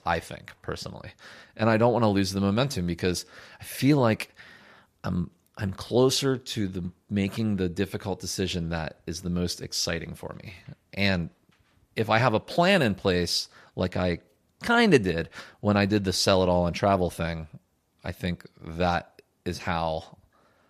I think personally and I don't want to lose the momentum because I feel like I'm I'm closer to the making the difficult decision that is the most exciting for me and if I have a plan in place like I kind of did when I did the sell it all and travel thing I think that is how